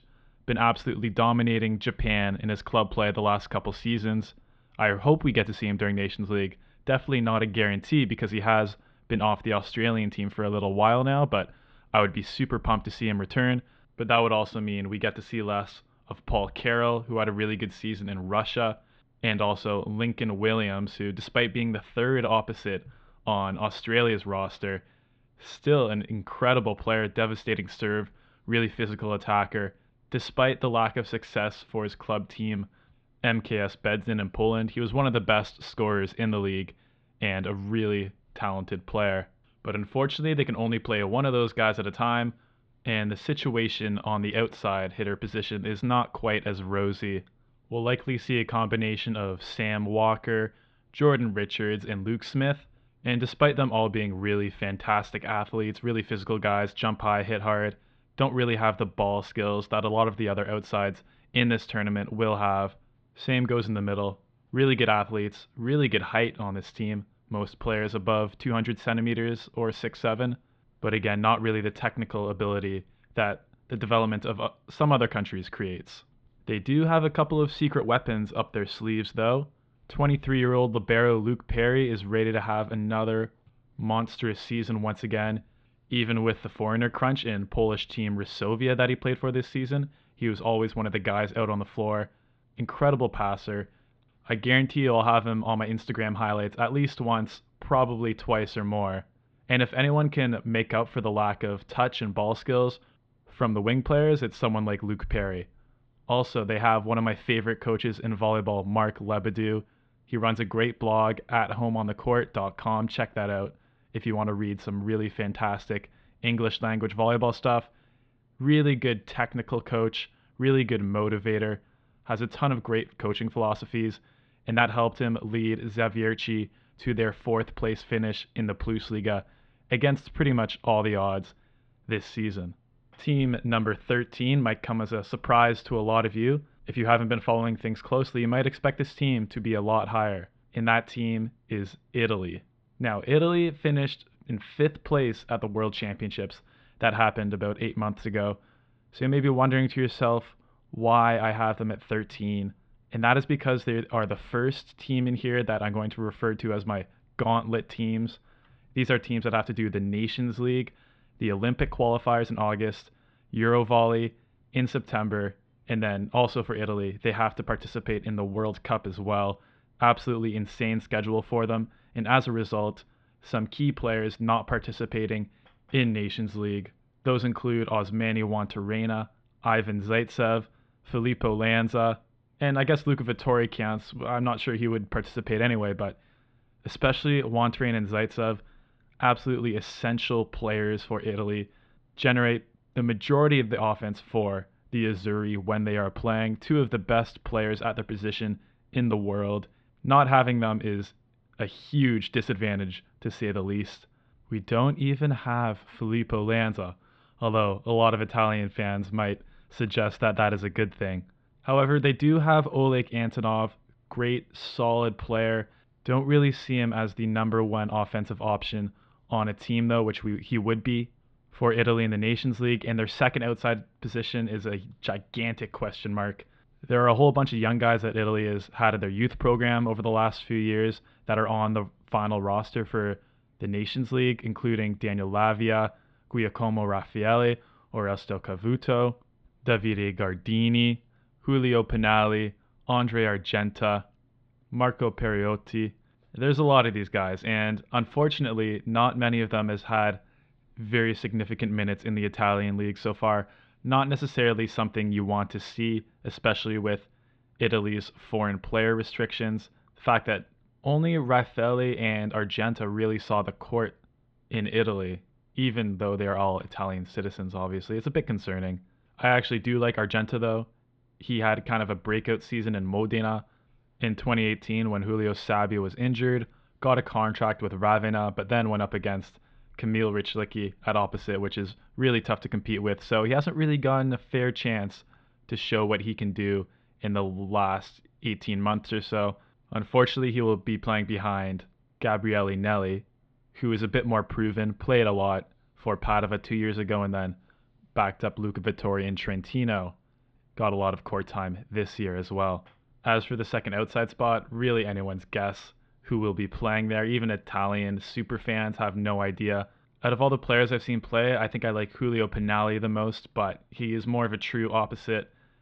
been absolutely dominating japan in his club play the last couple seasons i hope we get to see him during nations league definitely not a guarantee because he has been off the australian team for a little while now but i would be super pumped to see him return but that would also mean we get to see less of paul carroll who had a really good season in russia and also lincoln williams who despite being the third opposite on australia's roster still an incredible player devastating serve really physical attacker despite the lack of success for his club team mks bedzin in poland he was one of the best scorers in the league and a really talented player but unfortunately, they can only play one of those guys at a time, and the situation on the outside hitter position is not quite as rosy. We'll likely see a combination of Sam Walker, Jordan Richards, and Luke Smith. And despite them all being really fantastic athletes, really physical guys, jump high, hit hard, don't really have the ball skills that a lot of the other outsides in this tournament will have. Same goes in the middle. Really good athletes, really good height on this team. Most players above 200 centimeters or 6'7, but again, not really the technical ability that the development of some other countries creates. They do have a couple of secret weapons up their sleeves, though. 23 year old Libero Luke Perry is ready to have another monstrous season once again. Even with the foreigner crunch in Polish team Resovia that he played for this season, he was always one of the guys out on the floor. Incredible passer i guarantee you i'll have him on my instagram highlights at least once probably twice or more and if anyone can make up for the lack of touch and ball skills from the wing players it's someone like luke perry also they have one of my favorite coaches in volleyball mark lebedew he runs a great blog at homeonthecourt.com check that out if you want to read some really fantastic english language volleyball stuff really good technical coach really good motivator has a ton of great coaching philosophies, and that helped him lead Xavierchi to their fourth place finish in the Plus Liga against pretty much all the odds this season. Team number 13 might come as a surprise to a lot of you. If you haven't been following things closely, you might expect this team to be a lot higher, and that team is Italy. Now, Italy finished in fifth place at the World Championships that happened about eight months ago, so you may be wondering to yourself, why I have them at 13, and that is because they are the first team in here that I'm going to refer to as my gauntlet teams. These are teams that have to do the Nations League, the Olympic qualifiers in August, Eurovolley in September, and then also for Italy, they have to participate in the World Cup as well. Absolutely insane schedule for them, and as a result, some key players not participating in Nations League. Those include Osmani Wantarena, Ivan Zaitsev filippo lanza and i guess luca vittori counts i'm not sure he would participate anyway but especially wantrian and zaitsev absolutely essential players for italy generate the majority of the offense for the azuri when they are playing two of the best players at their position in the world not having them is a huge disadvantage to say the least we don't even have filippo lanza although a lot of italian fans might suggest that that is a good thing. However, they do have Oleg Antonov, great, solid player. Don't really see him as the number one offensive option on a team, though, which we, he would be for Italy in the Nations League. And their second outside position is a gigantic question mark. There are a whole bunch of young guys that Italy has had at their youth program over the last few years that are on the final roster for the Nations League, including Daniel Lavia, Giacomo Raffaele, Oresto Cavuto... Davide Gardini, Julio Penali, Andre Argenta, Marco Periotti. There's a lot of these guys, and unfortunately, not many of them has had very significant minutes in the Italian league so far. Not necessarily something you want to see, especially with Italy's foreign player restrictions. The fact that only Raffaelli and Argenta really saw the court in Italy, even though they are all Italian citizens, obviously, it's a bit concerning. I actually do like Argenta though. He had kind of a breakout season in Modena in twenty eighteen when Julio Sabia was injured, got a contract with Ravenna, but then went up against Camille Richlicky at opposite, which is really tough to compete with. So he hasn't really gotten a fair chance to show what he can do in the last eighteen months or so. Unfortunately, he will be playing behind Gabriele Nelly, who is a bit more proven, played a lot for Padova two years ago and then Backed up, Luca Vittori in Trentino got a lot of court time this year as well. As for the second outside spot, really anyone's guess who will be playing there. Even Italian super fans have no idea. Out of all the players I've seen play, I think I like Julio Penali the most, but he is more of a true opposite,